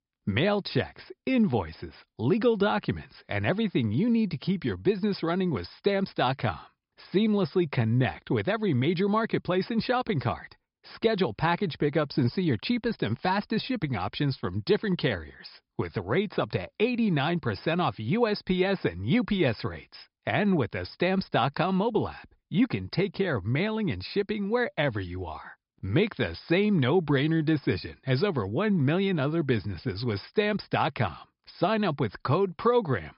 Mail checks, invoices, legal documents, and everything you need to keep your business running with Stamps.com seamlessly connect with every major marketplace and shopping cart. Schedule package pickups and see your cheapest and fastest shipping options from different carriers. With rates up to 89% off USPS and UPS rates. And with the Stamps.com mobile app, you can take care of mailing and shipping wherever you are. Make the same no brainer decision as over 1 million other businesses with Stamps.com. Sign up with Code PROGRAM